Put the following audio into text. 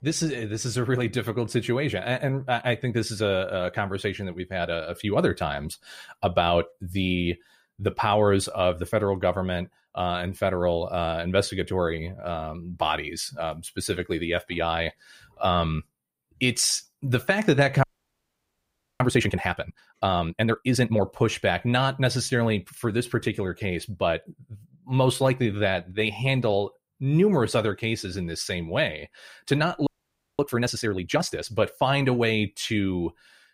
this is this is a really difficult situation and i think this is a, a conversation that we've had a, a few other times about the the powers of the federal government uh, and federal uh, investigatory um, bodies, uh, specifically the FBI. Um, it's the fact that that conversation can happen um, and there isn't more pushback, not necessarily for this particular case, but most likely that they handle numerous other cases in this same way to not look for necessarily justice, but find a way to